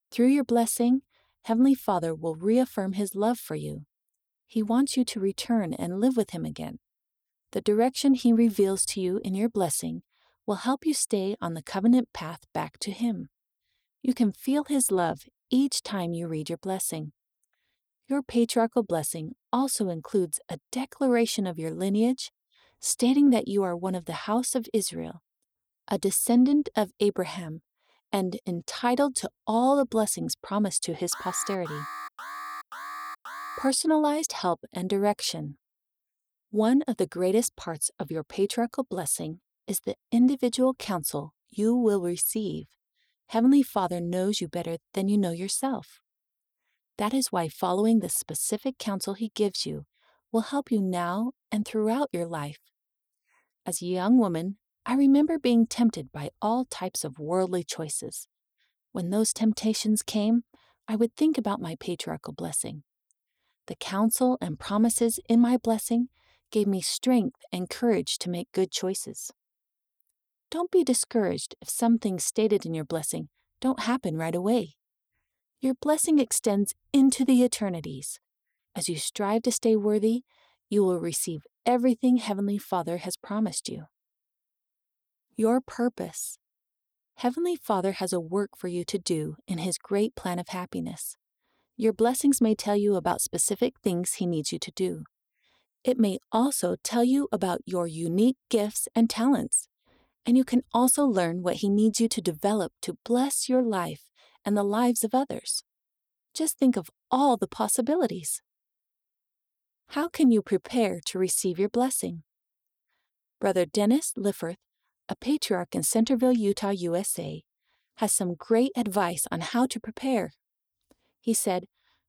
Through your blessing, Heavenly Father will reaffirm his love for you. He wants you to return and live with him again. The direction he reveals to you in your blessing will help you stay on the covenant path back to him. You can feel his love each time you read your blessing. Your patriarchal blessing also includes a declaration of your lineage, stating that you are one of the house of Israel, a descendant of Abraham, and entitled to all the blessings promised to his posterity. Personalized help and direction. One of the greatest parts of your patriarchal blessing is the individual counsel you will receive. Heavenly Father knows you better than you know yourself. That is why following the specific counsel he gives you will help you now and throughout your life. As a young woman, I remember being tempted by all types of worldly choices. When those temptations came, I would think about my patriarchal blessing. The counsel and promises in my blessing gave me strength and courage to make good choices. Don't be discouraged if some things stated in your blessing don't happen right away. Your blessing extends into the eternities. As you strive to stay worthy, you will receive everything Heavenly Father has promised you. Your purpose Heavenly Father has a work for you to do in His great plan of happiness. Your blessings may tell you about specific things he needs you to do. It may also tell you about your unique gifts and talents, and you can also learn what he needs you to develop to bless your life and the lives of others. Just think of all the possibilities. How can you prepare to receive your blessing? Brother Dennis Lifferth, a patriarch in Centerville, Utah, USA, has some great advice on how to prepare. He said,